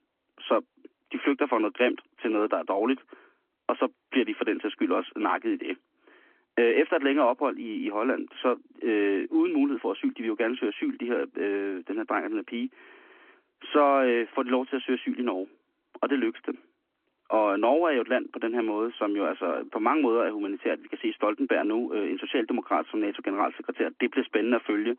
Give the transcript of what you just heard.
Så de flygter fra noget grimt til noget, der er dårligt, og så bliver de for den tids skyld også nakket i det. Øh, efter et længere ophold i, i Holland, så øh, uden mulighed for asyl, de vil jo gerne søge asyl, de her, øh, den her dreng og den her pige, så øh, får de lov til at søge asyl i Norge, og det lykkes dem. Og Norge er jo et land på den her måde, som jo altså på mange måder er humanitært. Vi kan se Stoltenberg nu, en socialdemokrat som NATO-generalsekretær. Det bliver spændende at følge,